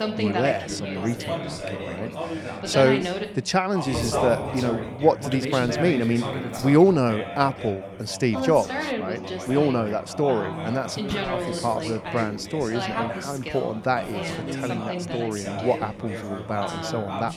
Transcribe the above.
US on the retail market, right? So the challenge is, is that, you know, what do these brands mean? I mean, we all know Apple and Steve Jobs, right? We all know that story. And that's a powerful part of the brand story, isn't it? I mean, how important that is for mm-hmm. telling that story and what Apple's all about and so on, that